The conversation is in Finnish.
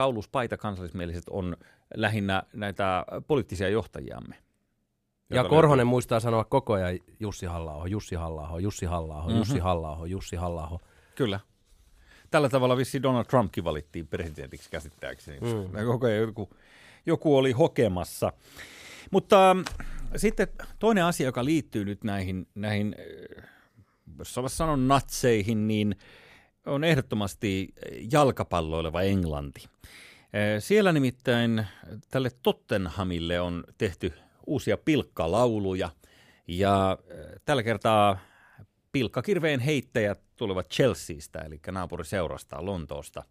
kansallismieliset on lähinnä näitä poliittisia johtajiamme. Ja Korhonen on... muistaa sanoa koko ajan Jussi Hallaaho, Jussi Hallaaho, Jussi Hallaaho, mm-hmm. Jussi Hallaaho, Jussi Hallaaho. Kyllä. Tällä tavalla vissi Donald Trumpkin valittiin presidentiksi käsittääkseni. Mm. Koko ajan joku, joku oli hokemassa. Mutta ähm, sitten toinen asia, joka liittyy nyt näihin, jos näihin, äh, sanon sanonut natseihin, niin on ehdottomasti jalkapalloileva Englanti. Äh, siellä nimittäin tälle Tottenhamille on tehty, uusia pilkkalauluja. Ja tällä kertaa pilkkakirveen heittäjät tulevat Chelseaista, eli naapuriseurasta Lontoosta.